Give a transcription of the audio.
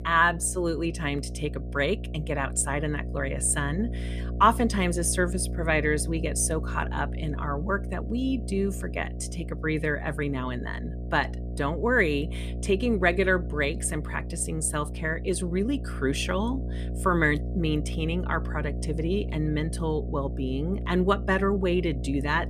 absolutely time to take a break and get outside in that glorious sun. Oftentimes, as service providers, we get so caught up in our work that we do forget to take a breather every now and then. But don't worry, taking regular breaks and practicing self care is really crucial for m- maintaining our productivity and mental well being. And what better way to do that